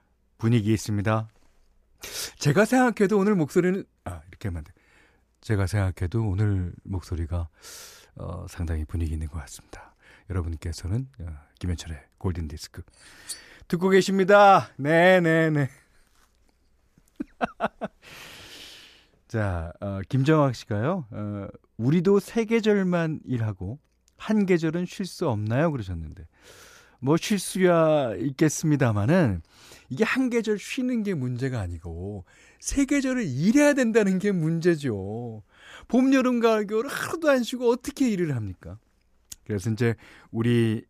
분위기 있습니다. 제가 생각해도 오늘 목소리는, 아, 이렇게 하면 돼. 제가 생각해도 오늘 목소리가 어, 상당히 분위기 있는 것 같습니다. 여러분께서는 어, 김에철의 골든디스크. 듣고 계십니다. 네네네. 네, 네. 자, 어, 김정학 씨가요. 어, 우리도 세 계절만 일하고 한 계절은 쉴수 없나요? 그러셨는데 뭐쉴 수야 있겠습니다마는 이게 한 계절 쉬는 게 문제가 아니고 세 계절을 일해야 된다는 게 문제죠. 봄, 여름, 가을, 겨울 하루도 안 쉬고 어떻게 일을 합니까? 그래서 이제 우리